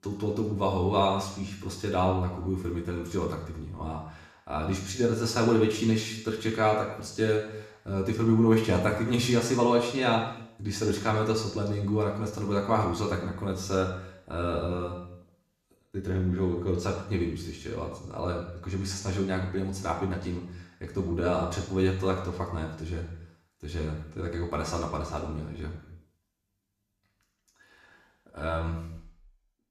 touto, touto úvahou, a spíš prostě dál nakupuju firmy, které budou atraktivní. A, a když přijde se a bude větší, než trh čeká, tak prostě ty firmy budou ještě atraktivnější, asi valuační. A když se dočkáme toho soft landingu a nakonec to bude taková hrůza, tak nakonec se uh, ty trhy můžou jako docela pěkně jo? A, ale jakože bych se snažil nějak úplně moc trápit nad tím, jak to bude a, a předpovědět to, tak to fakt ne, protože. Takže to je tak jako 50 na 50 u mě. Takže. Um,